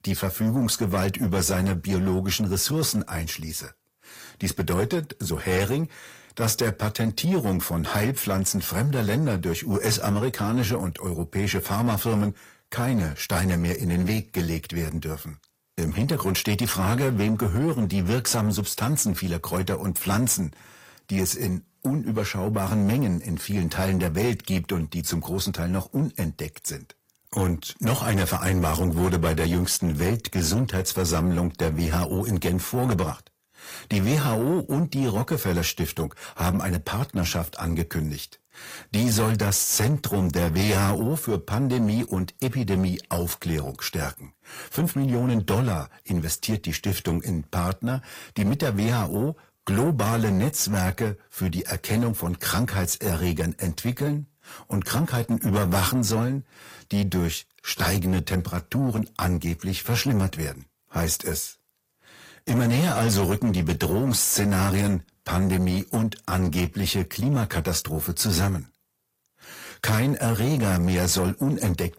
die Verfügungsgewalt über seine biologischen Ressourcen einschließe. Dies bedeutet, so Hering, dass der Patentierung von Heilpflanzen fremder Länder durch US-amerikanische und europäische Pharmafirmen keine Steine mehr in den Weg gelegt werden dürfen. Im Hintergrund steht die Frage, wem gehören die wirksamen Substanzen vieler Kräuter und Pflanzen, die es in unüberschaubaren Mengen in vielen Teilen der Welt gibt und die zum großen Teil noch unentdeckt sind. Und noch eine Vereinbarung wurde bei der jüngsten Weltgesundheitsversammlung der WHO in Genf vorgebracht. Die WHO und die Rockefeller Stiftung haben eine Partnerschaft angekündigt. Die soll das Zentrum der WHO für Pandemie und Epidemieaufklärung stärken. Fünf Millionen Dollar investiert die Stiftung in Partner, die mit der WHO globale Netzwerke für die Erkennung von Krankheitserregern entwickeln und Krankheiten überwachen sollen, die durch steigende Temperaturen angeblich verschlimmert werden, heißt es. Immer näher also rücken die Bedrohungsszenarien Pandemie und angebliche Klimakatastrophe zusammen. Kein Erreger mehr soll unentdeckt